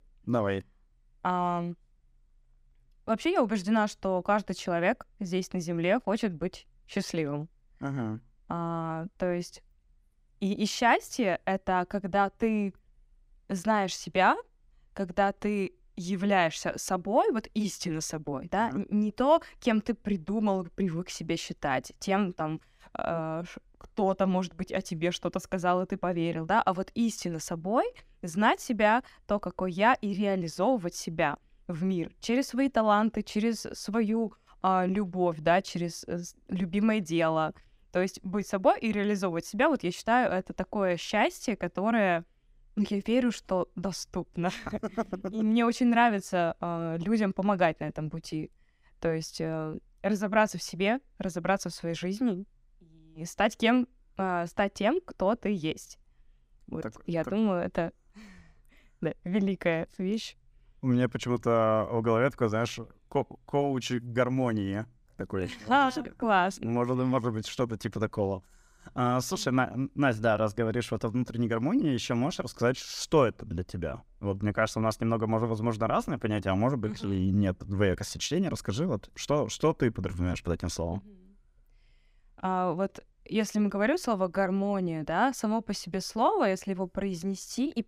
Давай. А, вообще я убеждена, что каждый человек здесь на Земле хочет быть счастливым. Ага. А, то есть... И, и счастье это когда ты знаешь себя, когда ты являешься собой, вот истинно собой, да, Н- не то кем ты придумал привык себя считать, тем там э- кто-то может быть о тебе что-то сказал и ты поверил, да, а вот истинно собой знать себя то какой я и реализовывать себя в мир через свои таланты, через свою э- любовь, да, через любимое дело. То есть быть собой и реализовывать себя, вот я считаю, это такое счастье, которое ну, я верю, что доступно. И мне очень нравится людям помогать на этом пути. То есть разобраться в себе, разобраться в своей жизни и стать кем стать тем, кто ты есть. Я думаю, это великая вещь. У меня почему-то в голове такое, знаешь, коучи гармонии. Такой. Класс, класс, Может, может быть, что-то типа такого. А, слушай, Н- Настя, да, раз говоришь вот это внутренней гармонии, еще можешь рассказать, что это для тебя? Вот мне кажется, у нас немного может, возможно, разные понятия, а может быть, если нет в чтения, Расскажи, вот что, что ты подразумеваешь под этим словом? А, вот если мы говорим слово гармония, да, само по себе слово, если его произнести и